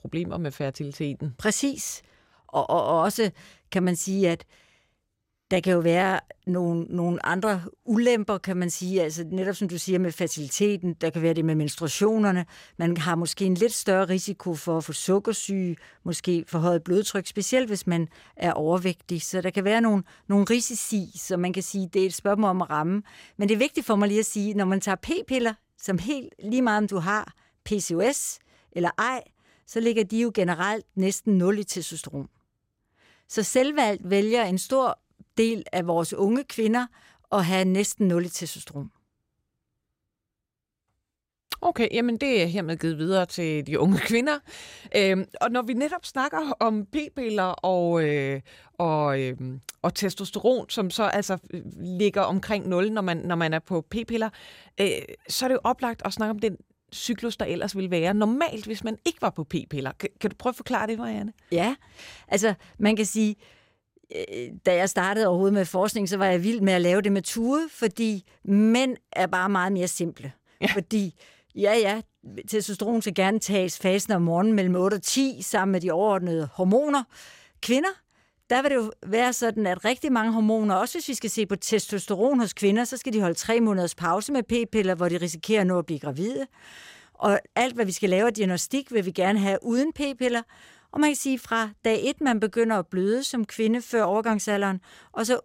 med fertiliteten. Præcis. Og, og, og også kan man sige, at der kan jo være nogle, nogle andre ulemper, kan man sige, altså netop som du siger med faciliteten, der kan være det med menstruationerne. Man har måske en lidt større risiko for at få sukkersyge, måske for højt blodtryk, specielt hvis man er overvægtig. Så der kan være nogle, nogle risici, så man kan sige, det er et spørgsmål om at ramme. Men det er vigtigt for mig lige at sige, når man tager p-piller, som helt lige meget, om du har PCOS eller ej, så ligger de jo generelt næsten nul i testosteron. Så selvvalgt vælger en stor del af vores unge kvinder at have næsten nul i testosteron. Okay, jamen det er hermed givet videre til de unge kvinder. Øhm, og når vi netop snakker om p-piller og, øh, og, øh, og testosteron, som så altså ligger omkring 0, når man, når man er på p-piller, øh, så er det jo oplagt at snakke om den cyklus, der ellers ville være, normalt, hvis man ikke var på p-piller. Kan, kan du prøve at forklare det for Ja, altså man kan sige da jeg startede overhovedet med forskning, så var jeg vild med at lave det med ture, fordi mænd er bare meget mere simple. Ja. Fordi, ja ja, testosteron skal gerne tages fasen om morgenen mellem 8 og 10, sammen med de overordnede hormoner. Kvinder, der vil det jo være sådan, at rigtig mange hormoner, også hvis vi skal se på testosteron hos kvinder, så skal de holde tre måneders pause med p-piller, hvor de risikerer nu at blive gravide. Og alt, hvad vi skal lave af diagnostik, vil vi gerne have uden p-piller. Og man kan sige, fra dag 1, man begynder at bløde som kvinde før overgangsalderen, og så